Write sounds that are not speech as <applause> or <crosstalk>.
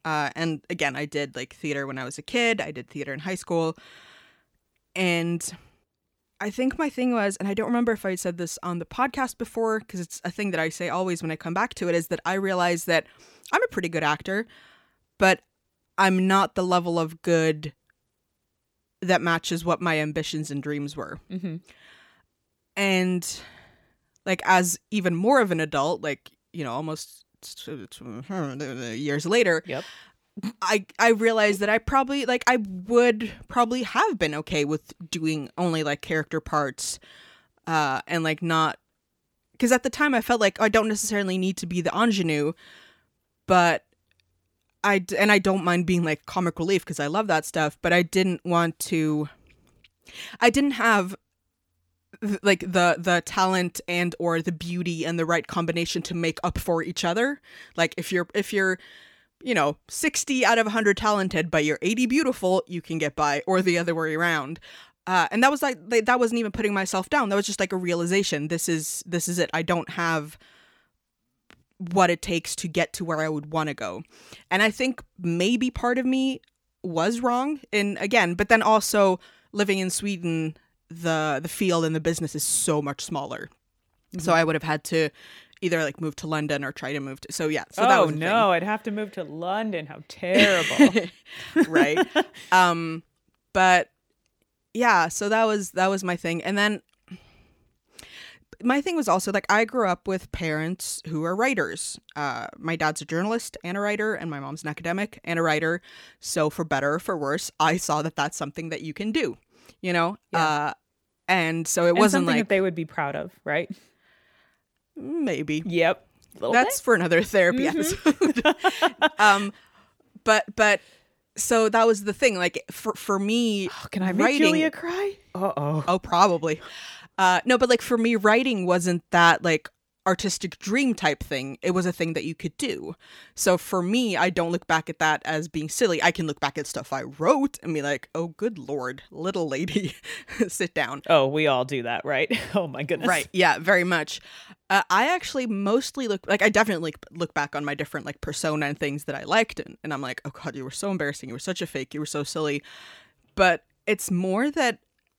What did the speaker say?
and again, I did like theater when I was a kid. I did theater in high school, and I think my thing was, and I don't remember if I said this on the podcast before because it's a thing that I say always when I come back to it is that I realized that I'm a pretty good actor, but I'm not the level of good that matches what my ambitions and dreams were, mm-hmm. and like as even more of an adult, like you know, almost years later, yep. I I realized that I probably like I would probably have been okay with doing only like character parts, uh, and like not because at the time I felt like oh, I don't necessarily need to be the ingenue, but. I, and i don't mind being like comic relief because i love that stuff but i didn't want to i didn't have th- like the the talent and or the beauty and the right combination to make up for each other like if you're if you're you know 60 out of 100 talented but you're 80 beautiful you can get by or the other way around uh and that was like that wasn't even putting myself down that was just like a realization this is this is it i don't have what it takes to get to where I would want to go. And I think maybe part of me was wrong in again, but then also living in Sweden, the the field and the business is so much smaller. Mm-hmm. So I would have had to either like move to London or try to move to so yeah. So oh that was no, thing. I'd have to move to London. How terrible. <laughs> right. <laughs> um but yeah, so that was that was my thing. And then my thing was also like I grew up with parents who are writers. Uh My dad's a journalist and a writer, and my mom's an academic and a writer. So for better or for worse, I saw that that's something that you can do, you know. Yeah. Uh And so it and wasn't something like that they would be proud of, right? Maybe. Yep. A that's bit? for another therapy mm-hmm. episode. <laughs> um, but but so that was the thing. Like for for me, oh, can I writing, make Julia cry? Uh oh. Oh, probably. Uh, no, but like for me, writing wasn't that like artistic dream type thing. It was a thing that you could do. So for me, I don't look back at that as being silly. I can look back at stuff I wrote and be like, oh, good Lord, little lady, <laughs> sit down. Oh, we all do that, right? <laughs> oh, my goodness. Right. Yeah, very much. Uh, I actually mostly look like I definitely look back on my different like persona and things that I liked. And, and I'm like, oh, God, you were so embarrassing. You were such a fake. You were so silly. But it's more that.